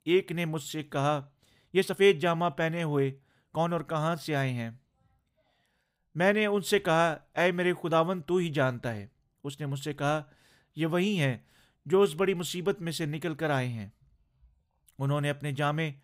ایک نے مجھ سے کہا یہ سفید جامع پہنے ہوئے کون اور کہاں سے آئے ہیں میں نے ان سے کہا اے میرے خداون تو ہی جانتا ہے اس نے مجھ سے کہا یہ وہی ہیں جو اس بڑی مصیبت میں سے نکل کر آئے ہیں انہوں نے اپنے جامع